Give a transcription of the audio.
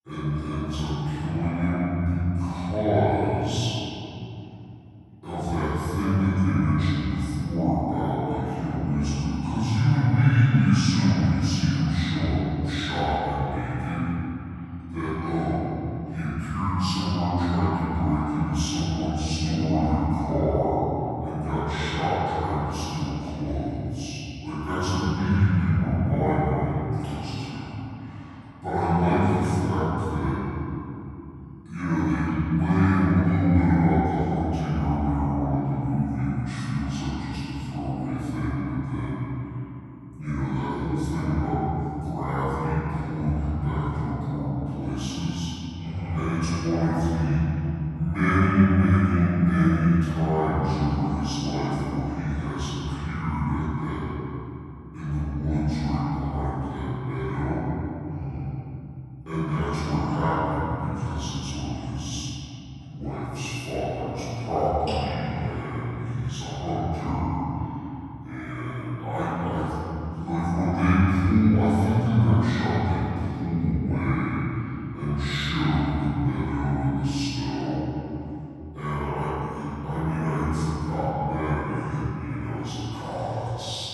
and ends up killing him because of that thing that they mentioned before about like he always go because you immediately assume when you see him show up shot and naked that, oh, he appeared somewhere, tried to break into someone's store, or their car, and got shot trying to steal clothes. Like that's immediately where my mind goes to. But I like the fact that, you know, they lay in a little bit about the hunting earlier on in the movie, which feels like just a throwaway thing, but then you know, that whole thing about gravity pulling him back to important places. Mm-hmm. And it's one of the many, many, many times over his life where he has appeared at that, in the woods right behind that meadow. Mm-hmm. And that's where it happened because it's on his wife's father's property right. and he's a hunter. And I, I, like when they pull, I think in that shot they pull away and show the meadow in the snow. And I, I mean, I had forgotten that and it hit me and I was like, oh, that's,